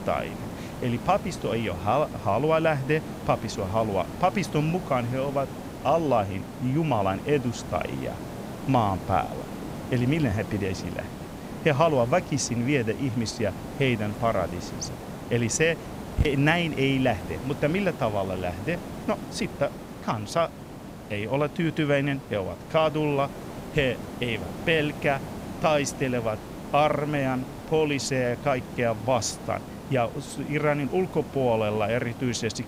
eli papisto ei ole halua lähde, papisto halua papiston mukaan he ovat Allahin Jumalan edustajia maan päällä Eli millen he pitäisi lähteä? He haluavat väkisin viedä ihmisiä heidän paradisinsa. Eli se, he näin ei lähde. Mutta millä tavalla lähde? No sitten kansa ei ole tyytyväinen, he ovat kadulla, he eivät pelkää, taistelevat armeijan, poliiseja ja kaikkea vastaan. Ja Iranin ulkopuolella erityisesti